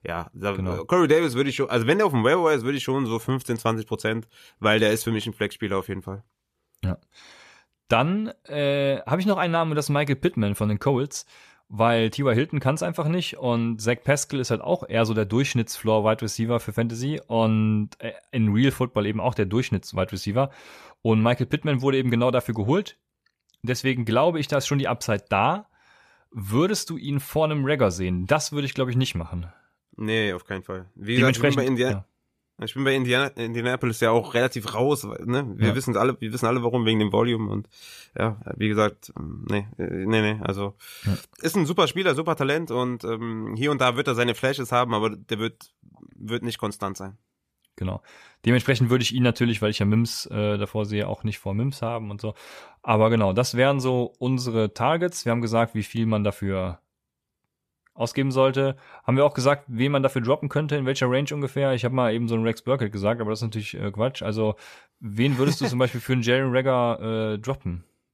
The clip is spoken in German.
ja genau. Corey Davis würde ich schon also wenn der auf dem waiver ist würde ich schon so 15 20 Prozent weil der ist für mich ein Flexspieler auf jeden Fall ja dann äh, habe ich noch einen Namen das ist Michael Pittman von den Colts weil Tua Hilton kann es einfach nicht und Zach Pascal ist halt auch eher so der Durchschnittsfloor Wide Receiver für Fantasy und in Real Football eben auch der Durchschnitts Wide Receiver und Michael Pittman wurde eben genau dafür geholt Deswegen glaube ich, da ist schon die Upside da. Würdest du ihn vor einem Ragger sehen? Das würde ich, glaube ich, nicht machen. Nee, auf keinen Fall. Wie gesagt, ich bin bei, Indiana, ja. Ich bin bei Indiana, Indianapolis ja auch relativ raus. Ne? Wir, ja. alle, wir wissen alle, warum, wegen dem Volume. Und ja, wie gesagt, nee, nee, nee Also ja. ist ein super Spieler, super Talent. Und ähm, hier und da wird er seine Flashes haben, aber der wird, wird nicht konstant sein. Genau. Dementsprechend würde ich ihn natürlich, weil ich ja Mims äh, davor sehe, auch nicht vor Mims haben und so. Aber genau, das wären so unsere Targets. Wir haben gesagt, wie viel man dafür ausgeben sollte. Haben wir auch gesagt, wen man dafür droppen könnte, in welcher Range ungefähr. Ich habe mal eben so einen Rex Burkett gesagt, aber das ist natürlich äh, Quatsch. Also wen würdest du zum Beispiel für einen Jerry Rager äh, droppen?